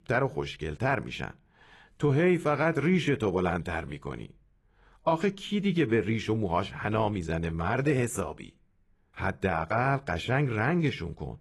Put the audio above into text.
و خوشگلتر میشن تو هی فقط ریش تو بلندتر میکنی آخه کی دیگه به ریش و موهاش حنا میزنه مرد حسابی حداقل قشنگ رنگشون کن